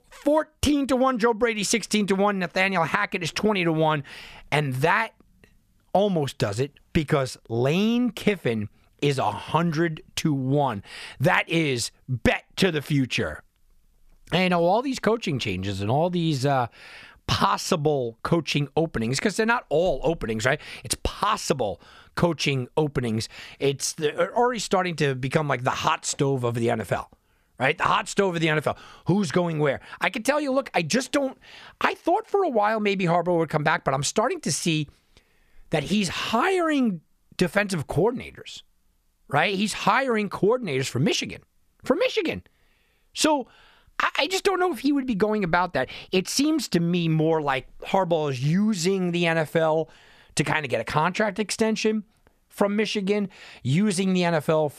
fourteen to one. Joe Brady sixteen to one. Nathaniel Hackett is twenty to one, and that almost does it because Lane Kiffin is hundred to one. That is bet to the future. I know all these coaching changes and all these uh, possible coaching openings, because they're not all openings, right? It's possible coaching openings. It's already starting to become like the hot stove of the NFL, right? The hot stove of the NFL. Who's going where? I could tell you, look, I just don't. I thought for a while maybe Harbaugh would come back, but I'm starting to see that he's hiring defensive coordinators, right? He's hiring coordinators for Michigan. For Michigan. So i just don't know if he would be going about that it seems to me more like harbaugh is using the nfl to kind of get a contract extension from michigan using the nfl